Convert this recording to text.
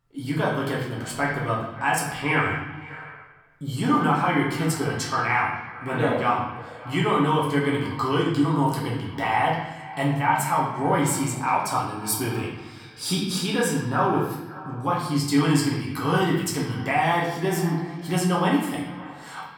you got to look at it from the perspective of as a parent, you don't know how your kid's going to turn out when no. they're young you don't know if they're going to be good you don't know if they're going to be bad and that's how roy sees out in this movie he he doesn't know if what he's doing is going to be good if it's going to be bad he doesn't he doesn't know anything